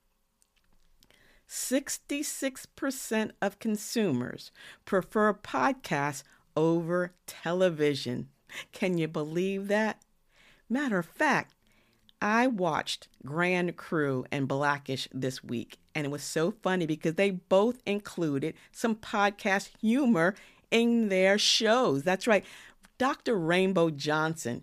66% of consumers prefer podcasts over television. Can you believe that? Matter of fact, I watched Grand Crew and Blackish this week and it was so funny because they both included some podcast humor in their shows. That's right. Dr. Rainbow Johnson,